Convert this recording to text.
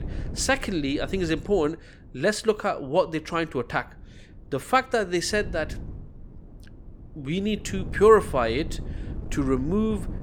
Secondly, I think it's important, let's look at what they're trying to attack. The fact that they said that we need to purify it to remove